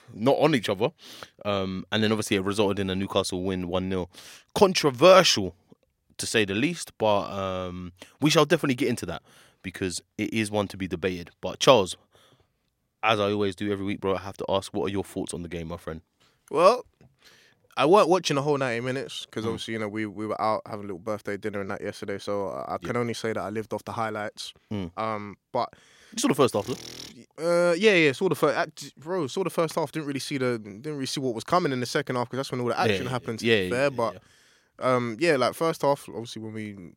not on each other. Um, and then obviously it resulted in a Newcastle win 1 0. Controversial, to say the least, but um, we shall definitely get into that because it is one to be debated. But, Charles. As I always do every week, bro, I have to ask, what are your thoughts on the game, my friend? Well, I weren't watching the whole ninety minutes because mm. obviously, you know, we we were out having a little birthday dinner and that yesterday, so I yep. can only say that I lived off the highlights. Mm. Um, but you saw the first half. Look? Uh, yeah, yeah, saw the first. Actually, bro, saw the first half. Didn't really see the. Didn't really see what was coming in the second half because that's when all the action yeah, happens. Yeah, yeah, yeah, But yeah. um, yeah, like first half, obviously when we.